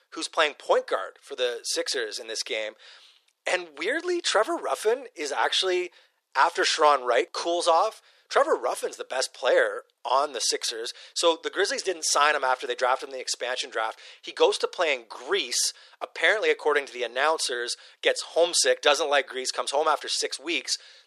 who's playing point guard for the sixers in this game and weirdly Trevor Ruffin is actually after Shawn Wright cools off Trevor Ruffin's the best player on the sixers so the grizzlies didn't sign him after they drafted him in the expansion draft he goes to play in greece apparently according to the announcers gets homesick doesn't like greece comes home after 6 weeks